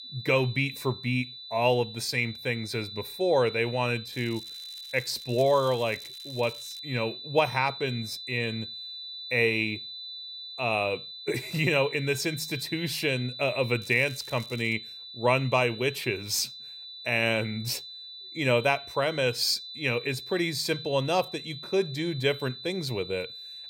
go beat for beat all of the same things as before. They wanted to explore like what's, you know, what happens in a uh you know in this institution of a dance company run by witches and you know, that premise, you know, is pretty simple enough that you could do different things with it.